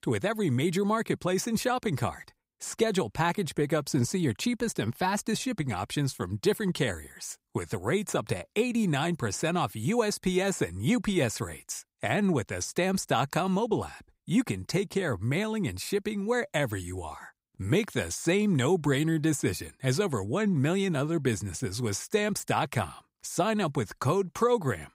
with every major marketplace and shopping cart. Schedule package pickups and see your cheapest and fastest shipping options from different carriers. With rates up to 89% off USPS and UPS rates. And with the Stamps.com mobile app, you can take care of mailing and shipping wherever you are. Make the same no brainer decision as over 1 million other businesses with Stamps.com. Sign up with Code Program